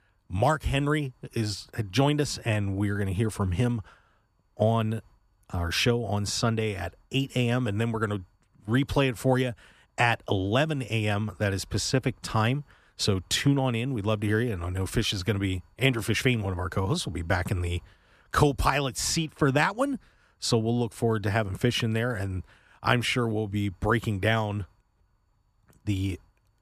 mark henry is, has joined us and we're going to hear from him on our show on sunday at 8 a.m. and then we're going to replay it for you at 11 a.m. that is pacific time. so tune on in. we'd love to hear you. and i know fish is going to be, andrew fish, one of our co-hosts will be back in the co-pilot seat for that one. so we'll look forward to having fish in there. and i'm sure we'll be breaking down the